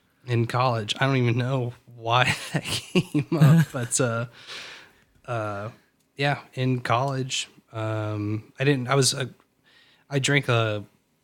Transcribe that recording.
in college. I don't even know why that came up, but uh, uh, yeah, in college, um, I, didn't, I, was a, I drank a